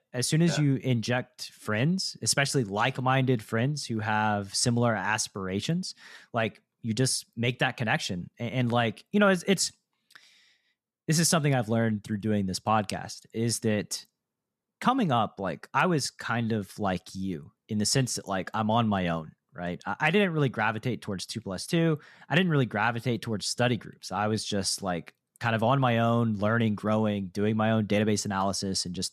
As soon as yeah. you inject friends, especially like-minded friends who have similar aspirations, like you just make that connection and, and like, you know, it's it's this is something i've learned through doing this podcast is that coming up like i was kind of like you in the sense that like i'm on my own right I, I didn't really gravitate towards two plus two i didn't really gravitate towards study groups i was just like kind of on my own learning growing doing my own database analysis and just